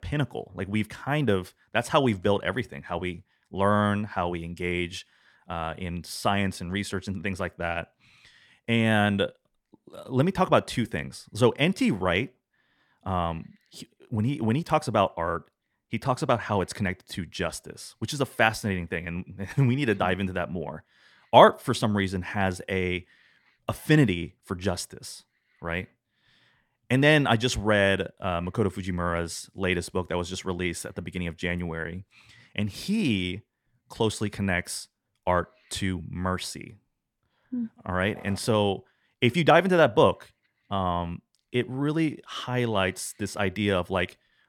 pinnacle like we've kind of that's how we've built everything how we learn how we engage uh, in science and research and things like that, and let me talk about two things. So, Enti Wright, um, he, when he when he talks about art, he talks about how it's connected to justice, which is a fascinating thing, and, and we need to dive into that more. Art, for some reason, has a affinity for justice, right? And then I just read uh, Makoto Fujimura's latest book that was just released at the beginning of January, and he closely connects. Art to mercy. All right, and so if you dive into that book, um, it really highlights this idea of like,